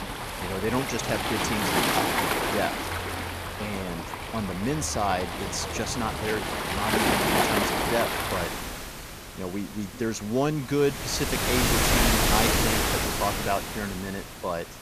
You know they don't just have good teams at the top; they have depth. And on the men's side, it's just not there yet. Not even in terms of depth. But you know we we there's one good Pacific Asia team. I think that we'll talk about here in a minute, but